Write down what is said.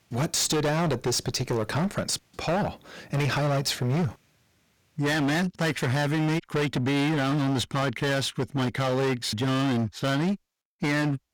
what stood out at this particular conference paul any highlights from you Yeah, man. Thanks for having me. Great to be on this podcast with my colleagues, John and Sonny. And